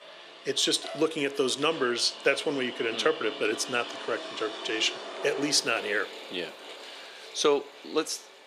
it's just looking at those numbers that's one way you could interpret mm. it but it's not the correct interpretation at least not here yeah so let's